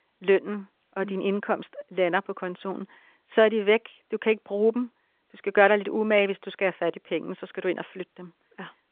lønnen og din indkomst lander på kontoen. Så er de væk. Du kan ikke bruge dem. Du skal gøre dig lidt umage, hvis du skal have fat i pengene, så skal du ind og flytte dem. Ja.